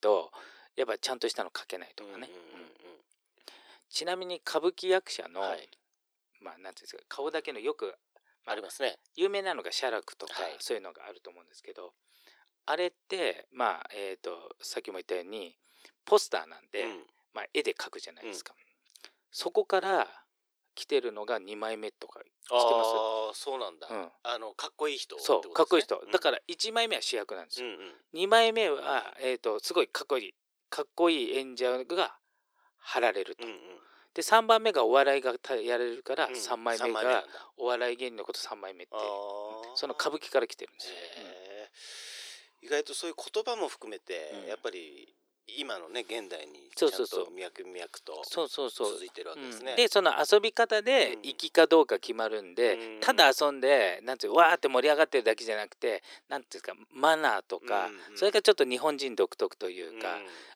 と。やっぱちゃんとしたの描けないとかねちなみに歌舞伎役者の顔だけのよく、まあありますね、有名なのが写楽とか、はい、そういうのがあると思うんですけどあれって、まあえー、とさっきも言ったようにポスターなんで、うんまあ、絵で描くじゃないですか、うん、そこから来てるのが2枚目とかしてますかっこいい人っこだから1枚目は主役なんですよ、うん、2枚目は、えー、とすごいかっこいい。かっこいい演者が貼られると。うんうん、で三番目がお笑いがやれるから、三、うん、枚目がお笑い芸人のこと三枚目,って ,3 枚目、うん、って。その歌舞伎から来てるんですよ。よ、えーうん、意外とそういう言葉も含めて、やっぱり、うん。今のね現代にちょっと脈々と続いてるわけですね。でその遊び方で行きかどうか決まるんで、うん、ただ遊んでなんていうわーって盛り上がってるだけじゃなくてなんていうかマナーとか、うんうん、それがちょっと日本人独特というか